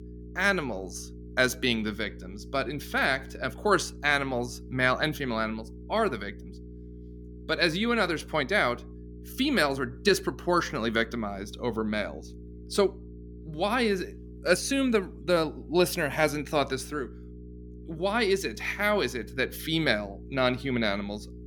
animals as being the victims. But in fact, of course, animals, male and female animals, are the victims. But as you and others point out, females are disproportionately victimized over males. So, why is it? Assume the, the listener hasn't thought this through. Why is it? How is it that female non human animals